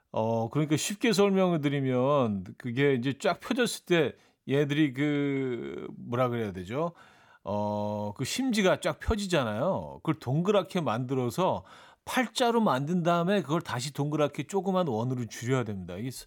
어 그러니까 쉽게 설명을 드리면 그게 이제 쫙 펴졌을 때. 얘들이 그, 뭐라 그래야 되죠? 어, 그 심지가 쫙 펴지잖아요. 그걸 동그랗게 만들어서 팔자로 만든 다음에 그걸 다시 동그랗게 조그만 원으로 줄여야 됩니다. 이게,